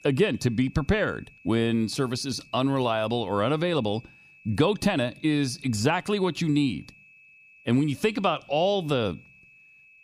again to be prepared when services unreliable or unavailable gotena is exactly what you need and when you think about all the